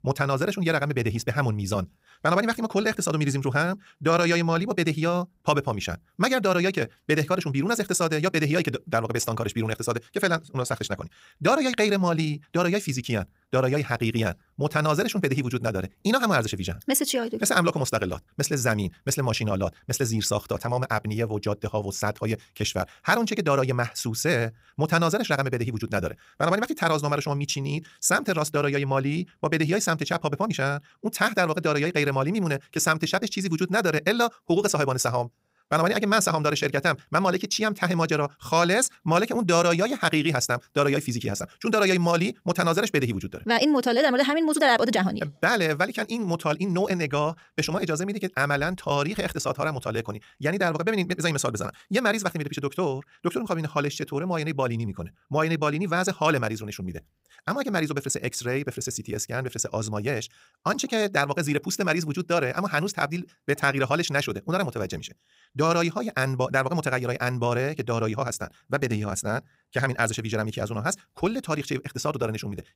متناظرشون یه رقم بدهی است به همون میزان بنابراین وقتی ما کل اقتصاد رو میریزیم رو هم دارایی های مالی با بدهی ها پا به پا میشن مگر دارایی که بدهکارشون بیرون از اقتصاده یا بدهی هایی که در واقع بستانکارش بیرون اقتصاده که فعلا اون سختش نکنیم دارایی غیر مالی دارایی فیزیکی حقیقیان. دارای های حقیقی هن. متناظرشون بدهی وجود نداره اینا عرضش هم ارزش ویژه هست مثل چی های مثل املاک و مستقلات مثل زمین مثل ماشینالات مثل زیرساختا تمام ابنیه و جاده ها و سطح های کشور هر آنچه که دارای محسوسه متناظرش رقم بدهی وجود نداره بنابراین وقتی ترازنامه رو شما میچینید سمت راست دارایی مالی با بدهی های سمت چپ ها به پا میشن اون ته در واقع دارایی غیر مالی میمونه که سمت شبش چیزی وجود نداره الا حقوق صاحبان سهام بنابراین اگه من سهامدار شرکتم من مالک چی هم ته ماجرا خالص مالک اون دارایی حقیقی هستم دارایی فیزیکی هستم چون دارایی مالی متناظرش بدهی وجود داره و این مطالعه در مورد همین موضوع در ابعاد جهانی بله ولی کن این مطالعه این نوع نگاه به شما اجازه میده که عملا تاریخ اقتصادها رو مطالعه کنی یعنی در واقع ببینید مثلا این مثال بزنم یه مریض وقتی میره پیش دکتر دکتر میخواد ببینه حالش چطوره معاینه بالینی میکنه معاینه بالینی وضع حال مریض رو نشون میده اما اگه مریض رو بفرسه اکس ری بفرسه سی تی اسکن بفرسه آزمایش آنچه که در واقع زیر پوست مریض وجود داره اما هنوز تبدیل به تغییر حالش نشده اونا رو متوجه میشه دارایی های انبار در واقع متغیرهای انباره که دارایی ها هستن و بدهی ها هستن که همین ارزش ویژرم یکی از اونها هست کل تاریخچه اقتصاد رو داره نشون میده